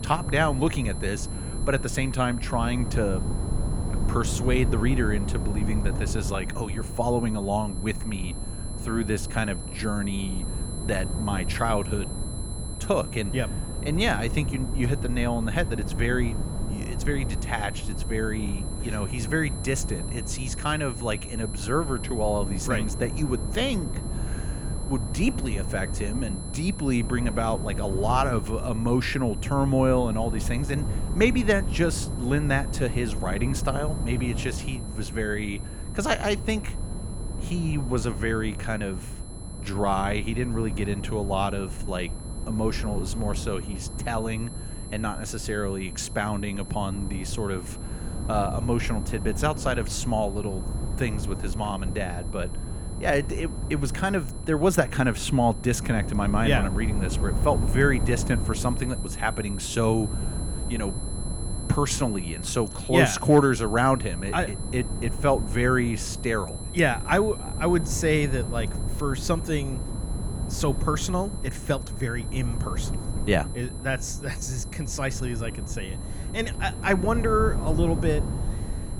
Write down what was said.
top down looking at this but at the same time trying to persuade the reader into believing that this is like oh you're following along with me through this kind of journey that my childhood took and yep. and yeah i think you you hit the nail on the head that it's very it's very detached it's very you know he's very distant it's he's kind of like an observer to all of these right. things that you would think would deeply affect him and deeply bring about like a lot of emotional turmoil and all these things. And maybe that just lend that to his writing style. Maybe it's just, he was very, cause I, I think he was a very kind of dry. He didn't really get into a lot of like emotional is more so he's telling and not necessarily expounding upon these sort of, uh, emotional tidbits outside of small little things with his mom and dad, but yeah it, it it was kind of there was that kind of small disconnect in my mind yeah. when i'm reading this where it felt very distant for something that was happening so you know personally and so close yeah. quarters around him it, I, it it it felt very sterile yeah I, w- I would say that like for something so personal it felt very impersonal yeah it, that's that's as concisely as i could say it and i, I wonder a little bit